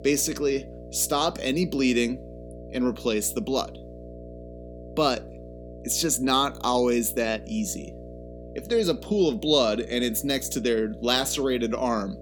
Basically, stop any bleeding and replace the blood. But it's just not always that easy. If there's a pool of blood and it's next to their lacerated arm,